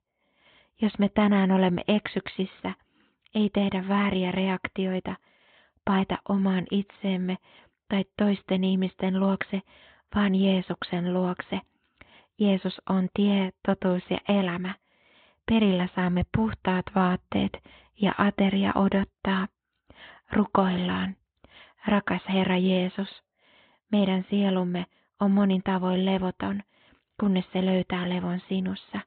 Jos me tänään olemme eksyksissä, ei tehdä vääriä reaktioita, paita omaan itseemme tai toisten ihmisten luokse, vaan Jeesuksen luokse. Jeesus on tie, totuus ja elämä. Perillä saamme puhtaat vaatteet ja ateria odottaa. Rukoillaan. Rakas Herra Jeesus, meidän sielumme on monin tavoin levoton, kunnes se löytää levon sinussa.